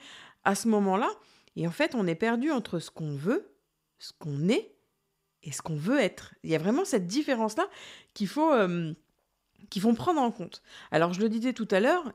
à ce moment-là. Et en fait, on est perdu entre ce qu'on veut, ce qu'on est et ce qu'on veut être. Il y a vraiment cette différence-là qu'il faut, euh, qu'il faut prendre en compte. Alors, je le disais tout à l'heure,